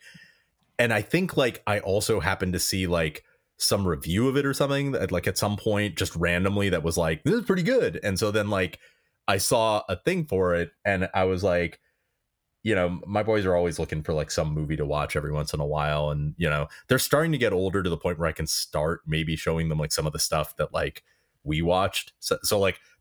and I think like I also happened to see like some review of it or something like at some point just randomly that was like this is pretty good. And so then like I saw a thing for it and I was like you know, my boys are always looking for like some movie to watch every once in a while. And, you know, they're starting to get older to the point where I can start maybe showing them like some of the stuff that like we watched. So, so like